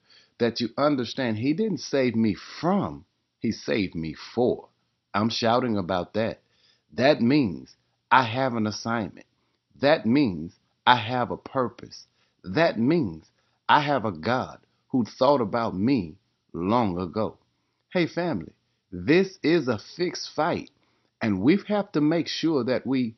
That you understand, he didn't save me from, he saved me for. I'm shouting about that. That means I have an assignment. That means I have a purpose. That means I have a God who thought about me long ago. Hey, family, this is a fixed fight, and we have to make sure that we